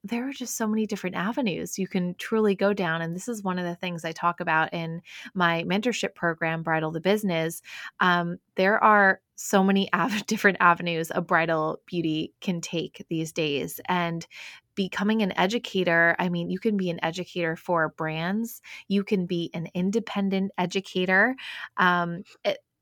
there are just so many different avenues you can truly go down. And this is one of the things I talk about in my mentorship program, Bridal the Business. Um, there are so many av- different avenues a bridal beauty can take these days. And becoming an educator, I mean, you can be an educator for brands, you can be an independent educator. Um, it,